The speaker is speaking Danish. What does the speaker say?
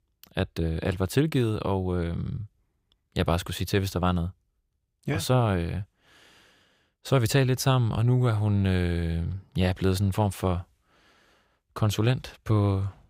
at øh, alt var tilgivet, og øh, jeg bare skulle sige til, hvis der var noget. Ja. Og så har øh, så vi talt lidt sammen, og nu er hun øh, ja, blevet sådan en form for konsulent på